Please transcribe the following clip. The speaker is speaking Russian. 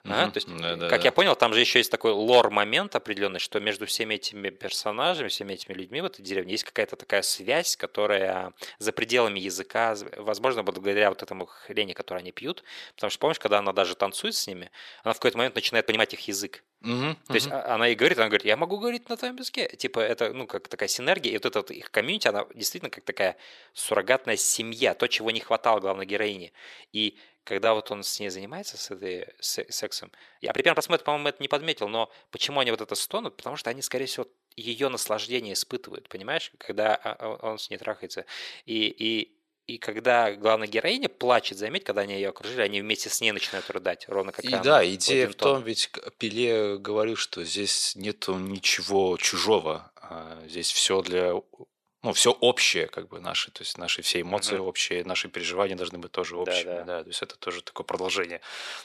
а. то есть, uh-huh. как uh-huh. я понял, там же еще есть такой лор момент определенный, что между всеми этими персонажами, всеми этими людьми в этой деревне есть какая-то такая связь, которая за пределами языка, возможно благодаря вот этому хрени, который они пьют, потому что помнишь, когда она даже танцует с ними, она в какой-то момент начинает понимать их язык, uh-huh. Uh-huh. то есть, а- она ей говорит, она говорит, я могу говорить на твоем языке? типа это, ну как такая синергия, И вот этот их комьюнити, она действительно как такая суррогатная семья, то чего не хватало главной героине и когда вот он с ней занимается, с этой, с, с сексом. Я при первом просмотре, по-моему, это не подметил, но почему они вот это стонут? Потому что они, скорее всего, ее наслаждение испытывают, понимаешь? Когда он с ней трахается. И, и, и когда главная героиня плачет, заметь, когда они ее окружили, они вместе с ней начинают рыдать, ровно как и она. да, идея в том, ведь Пеле говорит, что здесь нет ничего чужого, а здесь все для... Ну, все общее, как бы наши, то есть наши все эмоции угу. общие, наши переживания должны быть тоже общими. Да, да. да то есть это тоже такое продолжение